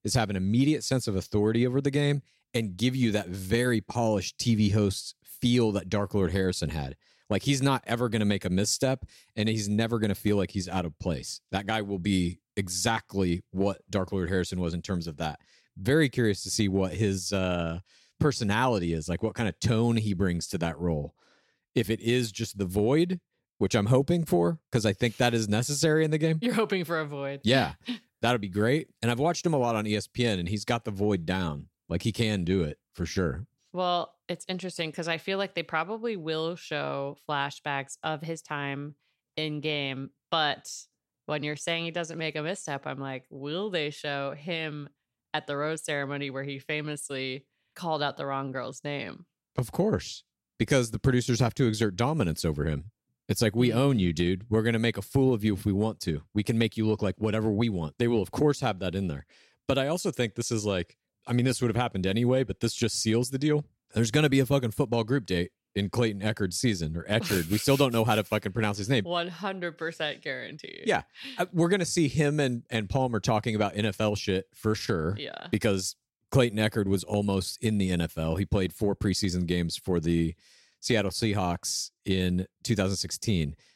is have an immediate sense of authority over the game and give you that very polished tv host's feel that dark lord harrison had like he's not ever going to make a misstep and he's never going to feel like he's out of place. That guy will be exactly what Dark Lord Harrison was in terms of that. Very curious to see what his uh personality is, like what kind of tone he brings to that role. If it is just the void, which I'm hoping for, cuz I think that is necessary in the game. You're hoping for a void. Yeah. That would be great. And I've watched him a lot on ESPN and he's got the void down. Like he can do it for sure. Well, it's interesting because I feel like they probably will show flashbacks of his time in game. But when you're saying he doesn't make a misstep, I'm like, will they show him at the rose ceremony where he famously called out the wrong girl's name? Of course, because the producers have to exert dominance over him. It's like, we own you, dude. We're going to make a fool of you if we want to. We can make you look like whatever we want. They will, of course, have that in there. But I also think this is like, I mean, this would have happened anyway, but this just seals the deal. There's going to be a fucking football group date in Clayton Eckerd's season or Eckerd. We still don't know how to fucking pronounce his name. 100% guaranteed. Yeah. We're going to see him and, and Palmer talking about NFL shit for sure. Yeah. Because Clayton Eckerd was almost in the NFL. He played four preseason games for the Seattle Seahawks in